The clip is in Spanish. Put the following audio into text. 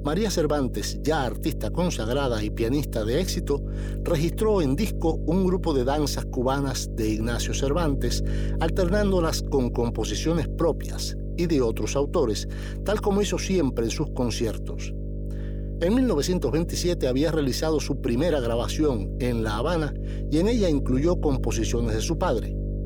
María Cervantes, ya artista consagrada y pianista de éxito, registró en disco un grupo de danzas cubanas de Ignacio Cervantes, alternándolas con composiciones propias y de otros autores, tal como hizo siempre en sus conciertos. En 1927 había realizado su primera grabación en La Habana y en ella incluyó composiciones de su padre.